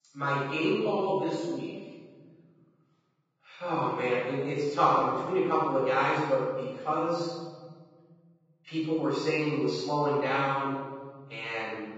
my game ball this week. Oh man, it, it's tough. I'm between a couple of guys, but because people were saying he was slowing down and